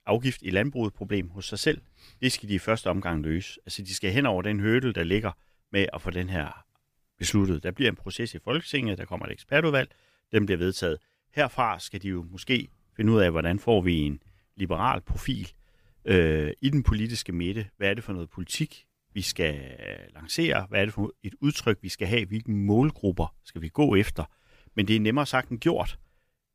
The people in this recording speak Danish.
afgift i landbruget problem hos sig selv, det skal de i første omgang løse. Altså, de skal hen over den hørtel, der ligger med at få den her besluttet. Der bliver en proces i Folketinget, der kommer et ekspertudvalg, den bliver vedtaget. Herfra skal de jo måske finde ud af, hvordan får vi en liberal profil øh, i den politiske midte. Hvad er det for noget politik, vi skal lancere? Hvad er det for et udtryk, vi skal have? Hvilke målgrupper skal vi gå efter? Men det er nemmere sagt end gjort